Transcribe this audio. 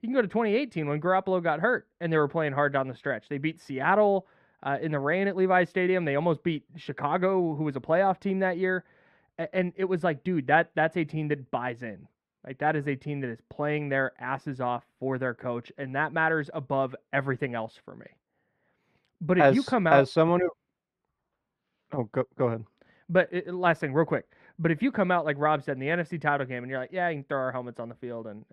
you can go to 2018 when Garoppolo got hurt and they were playing hard down the stretch. They beat Seattle uh, in the rain at Levi's Stadium. They almost beat Chicago, who was a playoff team that year. And it was like, dude, that that's a team that buys in. Like, right? that is a team that is playing their asses off for their coach. And that matters above everything else for me. But if as, you come out as someone who. Oh, go, go ahead. But it, last thing, real quick. But if you come out like Rob said in the NFC title game, and you're like, yeah, you can throw our helmets on the field and